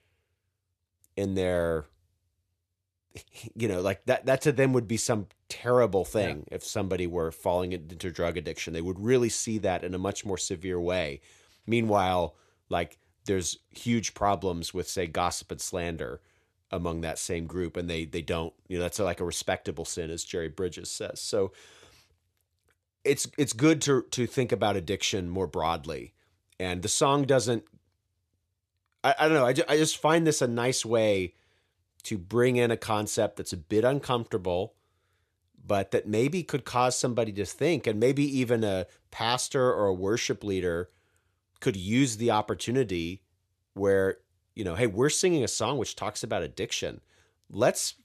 in their you know like that that to them would be some terrible thing yeah. if somebody were falling into drug addiction they would really see that in a much more severe way meanwhile like there's huge problems with say gossip and slander among that same group and they they don't you know that's like a respectable sin as jerry bridges says so it's it's good to to think about addiction more broadly and the song doesn't i, I don't know I just, I just find this a nice way to bring in a concept that's a bit uncomfortable but that maybe could cause somebody to think, and maybe even a pastor or a worship leader could use the opportunity where, you know, hey, we're singing a song which talks about addiction. Let's